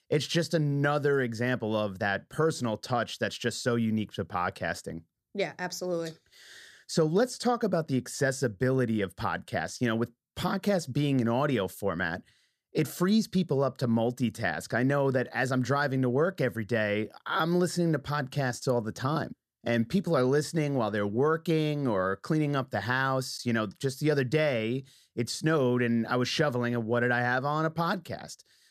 It's just another example of that personal touch that's just so unique to podcasting. Yeah, absolutely. So let's talk about the accessibility of podcasts. You know, with podcasts being an audio format, it frees people up to multitask. I know that as I'm driving to work every day, I'm listening to podcasts all the time. And people are listening while they're working or cleaning up the house. You know, just the other day it snowed and I was shoveling, and what did I have on a podcast?